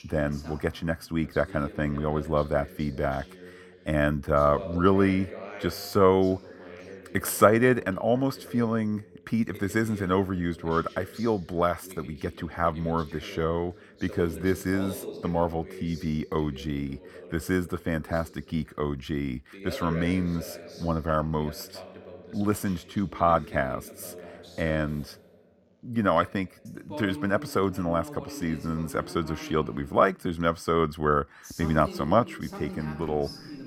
then we'll get you next week that kind of thing we always love that feedback and uh, really just so excited and almost feeling pete if this isn't an overused word i feel blessed that we get to have more of this show because this is the marvel tv og this is the fantastic geek og this remains one of our most listened to podcasts and you know i think there's been episodes in the last couple seasons episodes of shield that we've liked there's been episodes where maybe not so much we've taken little